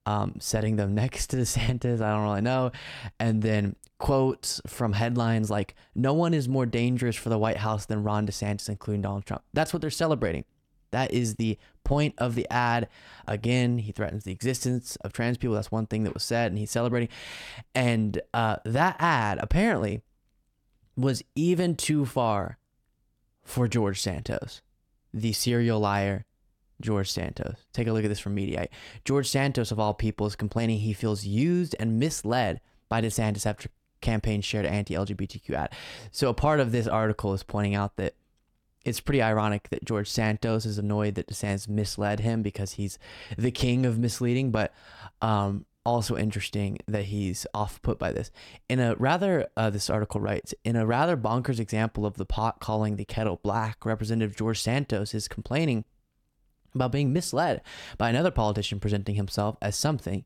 um, setting them next to DeSantis. I don't really know. And then quotes from headlines like, no one is more dangerous for the White House than Ron DeSantis, including Donald Trump. That's what they're celebrating. That is the point of the ad. Again, he threatens the existence of trans people. That's one thing that was said, and he's celebrating. And uh, that ad apparently was even too far. For George Santos, the serial liar, George Santos. Take a look at this from Mediate. George Santos, of all people, is complaining he feels used and misled by DeSantis after campaign shared anti LGBTQ ad. So, a part of this article is pointing out that it's pretty ironic that George Santos is annoyed that DeSantis misled him because he's the king of misleading, but, um, also, interesting that he's off put by this. In a rather, uh, this article writes, in a rather bonkers example of the pot calling the kettle black, Representative George Santos is complaining about being misled by another politician presenting himself as something